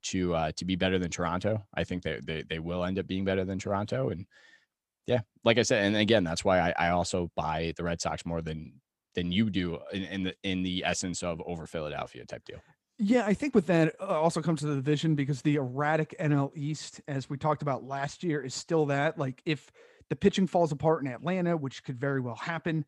to uh to be better than Toronto. I think they they they will end up being better than Toronto. And yeah, like I said, and again, that's why I, I also buy the Red Sox more than than you do in, in the in the essence of over Philadelphia type deal. Yeah, I think with that uh, also comes to the division because the erratic NL East, as we talked about last year, is still that. Like, if the pitching falls apart in Atlanta, which could very well happen,